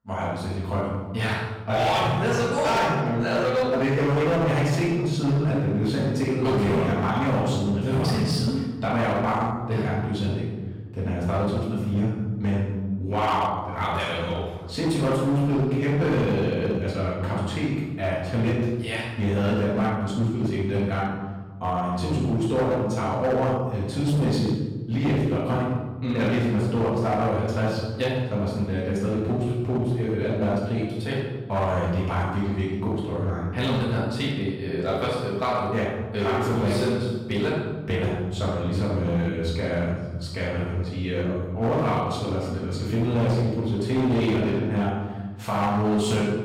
hvor har jeg lyst til at se krønningen. Ja. Og Øj, det, den er så god. Ej, den er god. Den er så god. Og det, jeg må indrømme, jeg har ikke set den siden, at den blev sendt i TV'et, som jo okay. er mange år siden den har du ikke set Den ikke? Siden. Der var jeg jo barn, dengang gang ja. den blev sendt, ikke? Den er startet i 2004. Men Wow, den har ja, stadig. God. godt skuespil. Kæmpe altså, kartotek af talent, Ja. Yeah. jeg havde i Danmark på skuespillerscenen dengang. Og en sindssygt god historie. Den tager over tidsmæssigt lige efter krønningen. Mm. Eller lige efter Massador. Den starter jo i 50. Yeah. så man sådan, der er stadig post, anden 2. verdenskrig. Total. Og øh, det er bare en virkelig, virkelig god storyline. Det handler om den her tv... Øh, der er først øh, radio. Ja, radio Producent Bella som ligesom skal overdrages, eller skal finde ud af, skal de producere tv, og det er den her far mod søn,